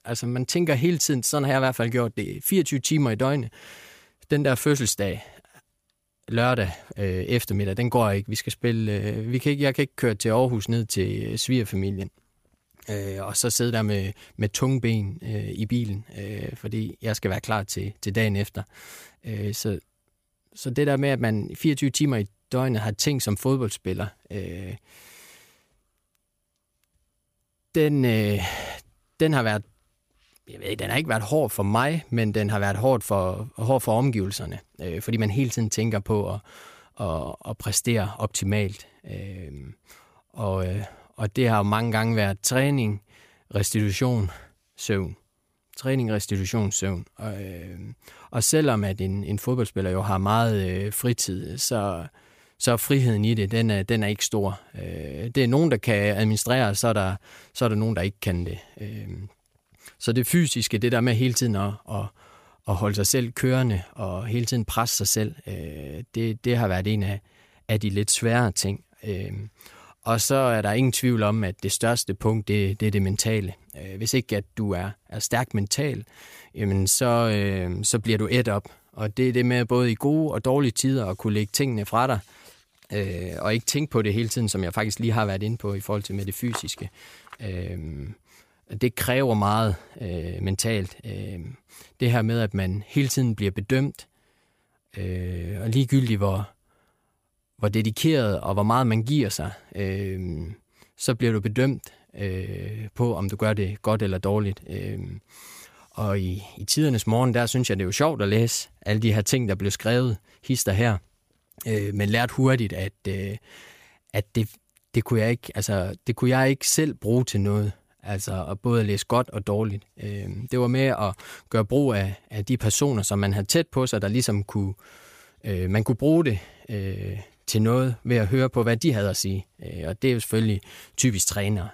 Altså man tænker hele tiden, sådan har jeg i hvert fald gjort det, 24 timer i døgnet. Den der fødselsdag, lørdag øh, eftermiddag, den går ikke. vi, skal spille, øh, vi kan ikke. Jeg kan ikke køre til Aarhus ned til svigerfamilien. Og så sidder der med, med ben øh, i bilen øh, Fordi jeg skal være klar til, til dagen efter øh, så, så det der med At man 24 timer i døgnet Har ting som fodboldspiller øh, den, øh, den har været jeg ved, Den har ikke været hård for mig Men den har været hård for hårdt for omgivelserne øh, Fordi man hele tiden tænker på At og, og præstere optimalt øh, Og øh, og det har jo mange gange været træning, restitution, søvn, træning, restitution, søvn og, øh, og selvom at en en fodboldspiller jo har meget øh, fritid, så så friheden i det den er den er ikke stor. Øh, det er nogen der kan administrere, så er der så er der nogen der ikke kan det. Øh, så det fysiske, det der med hele tiden at, at, at holde sig selv kørende og hele tiden presse sig selv, øh, det, det har været en af, af de lidt svære ting. Øh, og så er der ingen tvivl om, at det største punkt det, det er det mentale. Hvis ikke at du er er stærk mental, jamen så øh, så bliver du et op. Og det det med både i gode og dårlige tider at kunne lægge tingene fra dig øh, og ikke tænke på det hele tiden, som jeg faktisk lige har været inde på i forhold til med det fysiske. Øh, det kræver meget øh, mentalt. Øh, det her med at man hele tiden bliver bedømt øh, og ligegyldigt hvor hvor dedikeret og hvor meget man giver sig, øh, så bliver du bedømt øh, på, om du gør det godt eller dårligt. Øh. Og i, i tidernes morgen der synes jeg det er jo sjovt at læse alle de her ting der blev skrevet hister her, øh, men lært hurtigt at øh, at det det kunne jeg ikke, altså det kunne jeg ikke selv bruge til noget, altså at både at læse godt og dårligt. Øh, det var med at gøre brug af, af de personer som man har tæt på, så der ligesom kunne øh, man kunne bruge det. Øh, til noget ved at høre på, hvad de havde at sige. Og det er jo selvfølgelig typisk træner,